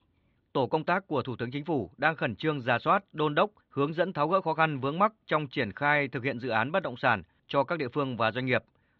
Tổ công tác của Thủ tướng Chính phủ đang khẩn trương giả soát, đôn đốc, hướng dẫn tháo gỡ khó khăn vướng mắc trong triển khai thực hiện dự án bất động sản cho các địa phương và doanh nghiệp